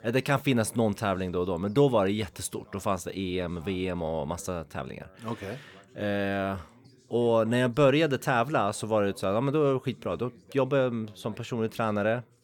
det kan finnas någon tävling då och då men då var det jättestort då fanns det EM, VM och massa tävlingar okay. eh, och när jag började tävla så var det såhär, ja men då är det skitbra då jobbar jag som personlig tränare